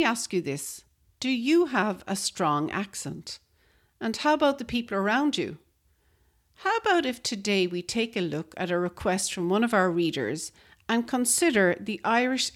ask you this Do you have a strong accent? and how about the people around you? how about if today we take a look at a request from one of our readers and consider the irish